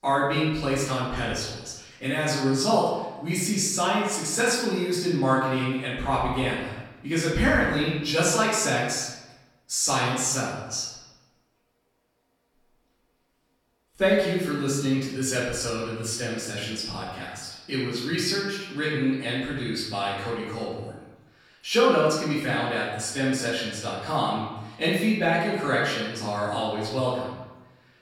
are being placed on pedestals. And as a result, we see science successfully used in marketing and propaganda. Because apparently, just like sex, science sells thank you for listening to this episode of the stem sessions podcast it was researched written and produced by cody colborn show notes can be found at thestemsessions.com and feedback and corrections are always welcome